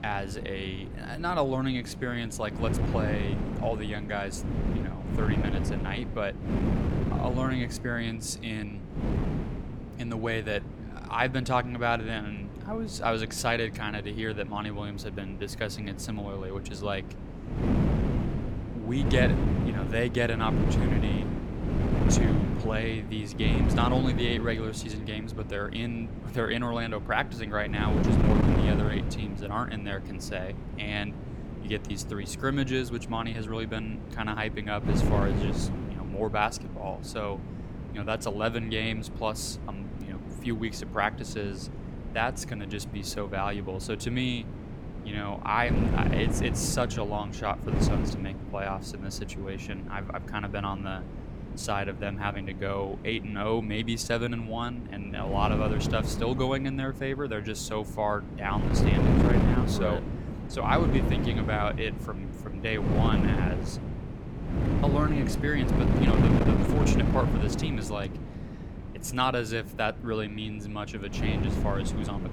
as a not a learning experience, like let's play all the young guys, you know, thirty minutes a night, but a learning experience in. In the way that I've been talking about it and I was I was excited kind of to hear that Monty Williams had been discussing it similarly, which is like we get you know, they get an opportunity to play these games, not only the eight regular season games, but they're in they're in Orlando practicing right now, which is more than the other eight teams that aren't in there can say. And you get these three scrimmages, which Monty has really been kinda hyping up as far as just, you know, more basketball. So you know, that's 11 games plus um you know few weeks of practices that's going to just be so valuable so to me you know i'm it's it's such a long shot for the suns to make the playoffs in this situation i've, I've kind of been on the side of them having to go 8 and 0 maybe 7 and 1 and a lot of other stuff still going in their favor they're just so far down the standings right now so right. so i would be thinking about it from from day 1 as a learning experience but you know the the fortunate part for this team is like it's not as if that really means much of a change as far as who's on the